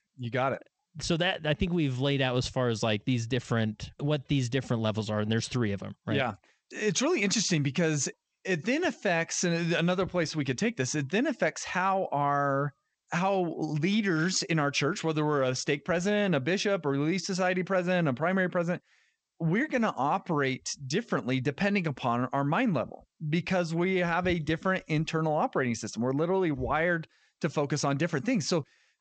You got it. So that I think we've laid out as far as like these different what these different levels are, and there's three of them, right? Yeah, it's really interesting because it then affects and another place we could take this. It then affects how our how leaders in our church, whether we're a stake president, a bishop, a Relief Society president, a Primary president, we're going to operate differently depending upon our mind level because we have a different internal operating system. We're literally wired to focus on different things, so.